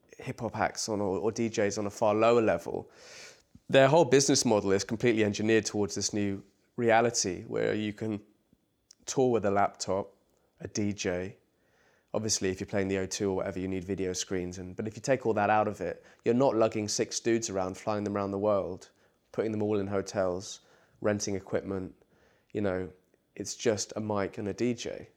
hip hop acts on or, or DJs on a far lower level. Their whole business model is completely engineered towards this new reality where you can tour with a laptop, a DJ. Obviously, if you're playing the O2 or whatever, you need video screens. And but if you take all that out of it, you're not lugging six dudes around, flying them around the world, putting them all in hotels, renting equipment. You know, it's just a mic and a DJ.